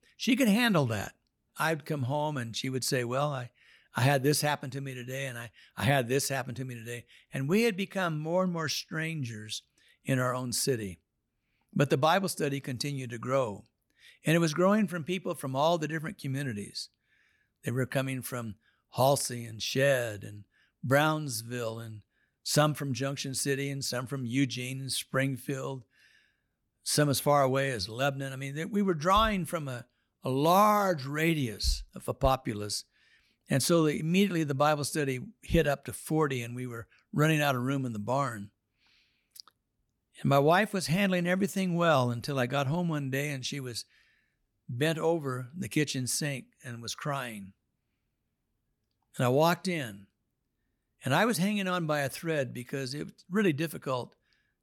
She could handle that. I'd come home and she would say, "Well, I, I had this happen to me today and I, I had this happen to me today." And we had become more and more strangers in our own city. But the Bible study continued to grow, and it was growing from people from all the different communities. They were coming from Halsey and Shed and Brownsville and some from Junction City and some from Eugene and Springfield, some as far away as Lebanon. I mean, we were drawing from a, a large radius of a populace. And so the, immediately the Bible study hit up to 40 and we were running out of room in the barn. And my wife was handling everything well until I got home one day and she was bent over the kitchen sink and was crying. And I walked in. And I was hanging on by a thread because it was really difficult